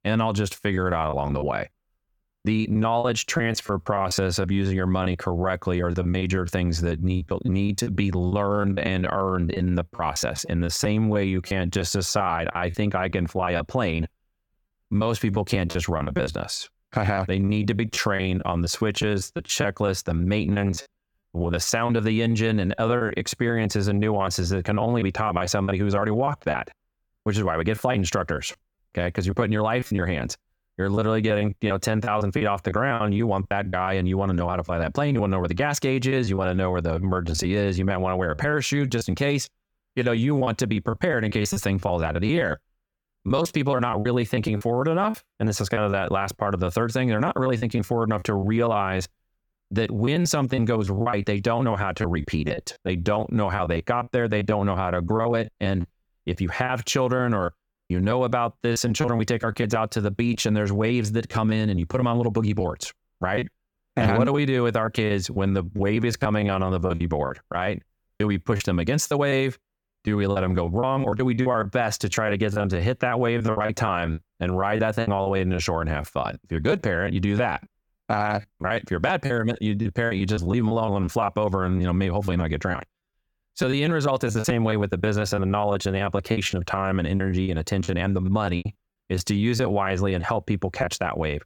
And I'll just figure it out along the way. The knowledge transfer process of using your money correctly are the major things that need need to be learned and earned in the process. In the same way, you can't just decide. I think I can fly a plane. Most people can't just run a business. They need to be trained on the switches, the checklist, the maintenance, well, the sound of the engine, and other experiences and nuances that can only be taught by somebody who's already walked that. Which is why we get flight instructors. Okay, because you're putting your life in your hands, you're literally getting you know 10,000 feet off the ground. You want that guy, and you want to know how to fly that plane. You want to know where the gas gauge is. You want to know where the emergency is. You might want to wear a parachute just in case. You know you want to be prepared in case this thing falls out of the air. Most people are not really thinking forward enough, and this is kind of that last part of the third thing. They're not really thinking forward enough to realize that when something goes right, they don't know how to repeat it. They don't know how they got there. They don't know how to grow it. And if you have children or you know about this and children we take our kids out to the beach and there's waves that come in and you put them on little boogie boards right mm-hmm. and what do we do with our kids when the wave is coming out on the boogie board right do we push them against the wave do we let them go wrong or do we do our best to try to get them to hit that wave the right time and ride that thing all the way into shore and have fun if you're a good parent you do that uh right if you're a bad parent you, do parent, you just leave them alone let them flop over and you know maybe hopefully not get drowned so, the end result is the same way with the business and the knowledge and the application of time and energy and attention and the money is to use it wisely and help people catch that wave.